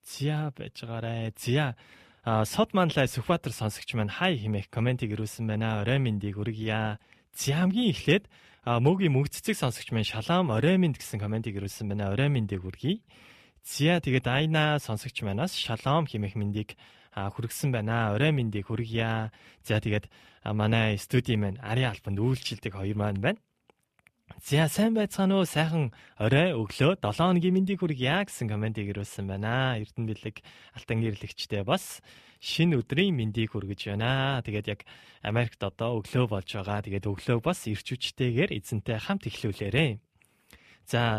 Зиа байна жгаарай. Зиа. А Сөтманлай Сүхбаатар сонсогч маань хай химэх комментиг ирүүлсэн байна. Орой миньдий хүргээ. Зямгийн эхлээд а Мөөгийн мөгццэг сонсогч маань Шалаом Орой миньд гэсэн комментиг ирүүлсэн байна. Орой миньдий хүргэе. Зиа тэгээд Айна сонсогч манаас Шалаом химэх миньдийг хүргэсэн байна. Орой миньдий хүргэе. За тэгээд манай студийн маань Ари альбэнд үйлчिल्дэг хоёр маань байна. Я сайн байцгаана уу? Сайхан орой өглөө. Долоо хоногийн мэндийн хүрг я гэсэн коммент ирүүлсэн байна аа. Эрдэнэбилег Алтангирлэгчтэй бас шинэ өдрийн мэндийг хүргэж байна аа. Тэгээд яг Америкт одоо өглөө болж байгаа. Тэгээд өглөө бас ирчвчтэйгэр эзэнтэй хамт эхлүүлээрээ. За